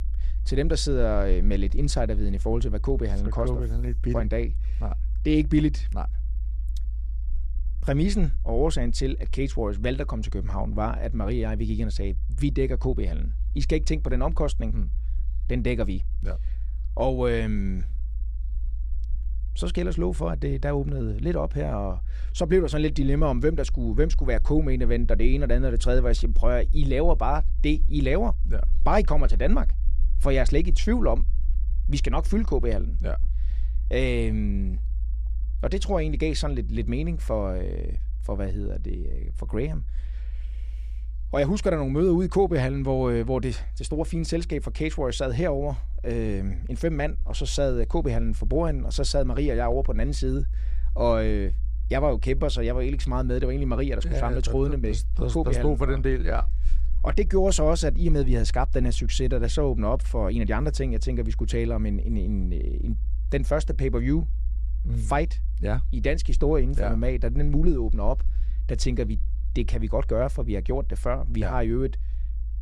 til dem, der sidder med lidt insider-viden i forhold til, hvad for kb handlen koster for en dag. Nej. Det er ikke billigt. Nej. Præmissen og årsagen til, at Cage Warriors valgte at komme til København, var, at Marie og jeg, vi gik ind og sagde, vi dækker kb I skal ikke tænke på den omkostning. Den dækker vi. Ja. Og øhm, så skal jeg ellers love for, at det, der åbnede lidt op her. Og så blev der sådan lidt dilemma om, hvem der skulle, hvem skulle være co-main-event, og det ene, og det andet, og det tredje, hvor jeg siger, prøv I laver bare det, I laver. Ja. Bare I kommer til Danmark. For jeg er slet ikke i tvivl om, at vi skal nok fylde kb ja. Øhm, og det tror jeg egentlig gav sådan lidt, lidt mening for, øh, for, hvad hedder det, øh, for Graham. Og jeg husker, der var nogle møder ude i kb hvor, øh, hvor det, det, store, fine selskab fra Cage Warriors sad herover øh, En fem mand, og så sad kb for bordet, og så sad Maria og jeg over på den anden side. Og øh, jeg var jo kæmper, så jeg var egentlig ikke så meget med. Det var egentlig Maria, der skulle samle ja, ja, trådene der, der, der, der, med kb Der stod for den del, ja. Og det gjorde så også, at i og med, at vi havde skabt den her succes, og der så åbner op for en af de andre ting. Jeg tænker, vi skulle tale om en, en, en, en den første pay-per-view-fight mm. yeah. i dansk historie inden for MMA, yeah. der den mulighed åbner op. Der tænker vi, det kan vi godt gøre, for vi har gjort det før. Vi yeah. har i øvrigt